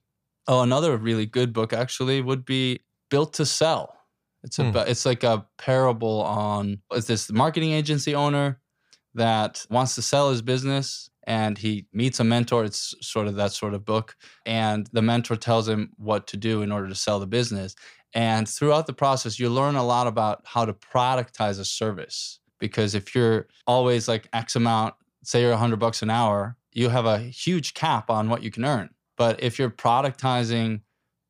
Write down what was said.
Oh, another really good book actually would be Built to Sell. It's a, hmm. it's like a parable on is this the marketing agency owner that wants to sell his business. And he meets a mentor, it's sort of that sort of book. And the mentor tells him what to do in order to sell the business. And throughout the process, you learn a lot about how to productize a service. Because if you're always like X amount, say you're 100 bucks an hour, you have a huge cap on what you can earn. But if you're productizing